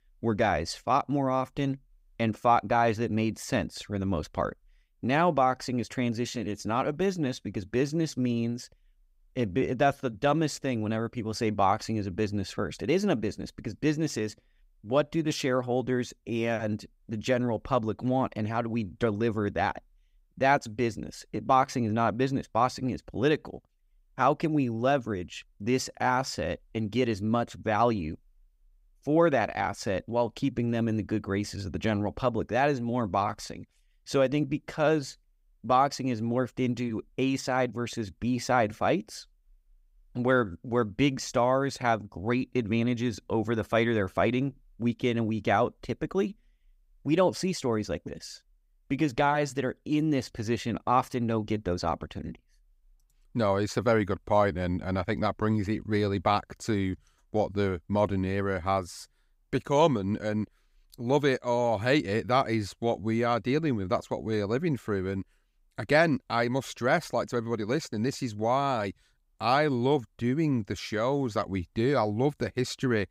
where guys fought more often and fought guys that made sense for the most part. Now, boxing is transitioned. It's not a business because business means it, that's the dumbest thing. Whenever people say boxing is a business, first it isn't a business because business is what do the shareholders and the general public want, and how do we deliver that that's business. It, boxing is not business. Boxing is political. How can we leverage this asset and get as much value for that asset while keeping them in the good graces of the general public? That is more boxing. So I think because boxing is morphed into A-side versus B-side fights where where big stars have great advantages over the fighter they're fighting week in and week out typically, we don't see stories like this. Because guys that are in this position often don't get those opportunities. No, it's a very good point. And, and I think that brings it really back to what the modern era has become. And, and love it or hate it, that is what we are dealing with. That's what we're living through. And again, I must stress, like to everybody listening, this is why I love doing the shows that we do. I love the history